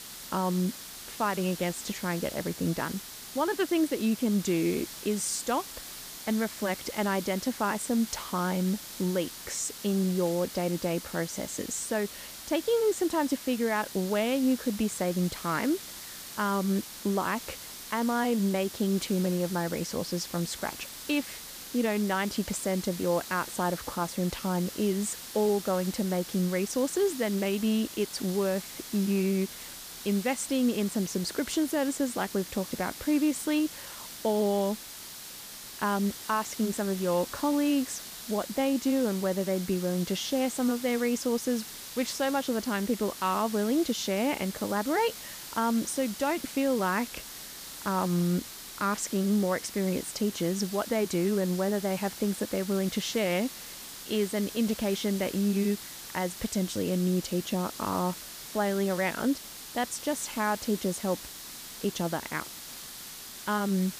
um, fighting against to try and get everything done. One of the things that you can do is stop and reflect and identify some time leaks in your day to day processes. So, taking some time to figure out where you could be saving time um like am i making too many of my resources from scratch if you know 90% of your outside of classroom time is all going to making resources then maybe it's worth you investing in some subscription services like we've talked about previously or um asking some of your colleagues what they do and whether they'd be willing to share some of their resources which so much of the time people are willing to share and collaborate. Um, so don't feel like um, asking more experienced teachers what they do and whether they have things that they're willing to share is an indication that you, as potentially a new teacher, are flailing around. That's just how teachers help each other out. Um,